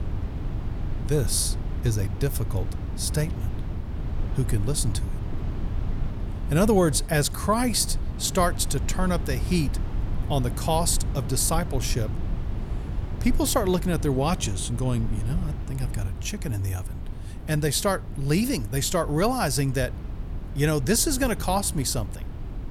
This is a difficult statement. Who can listen to it? In other words, as Christ starts to turn up the heat, on the cost of discipleship, people start looking at their watches and going, You know, I think I've got a chicken in the oven. And they start leaving. They start realizing that, you know, this is going to cost me something.